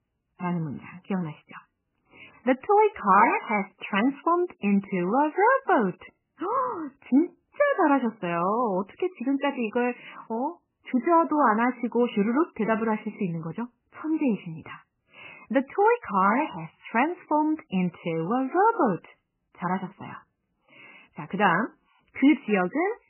라는 문장 기억나시죠? The toy car has transformed into a robot. 어, 진짜 잘하셨어요. 어떻게 지금까지 이걸 어, 주저도 안 하시고 슈르륵 대답을 하실 수 있는 거죠? 천재이십니다. The toy car has transformed into a robot. 잘하셨어요. 자, 그다음 그 지역은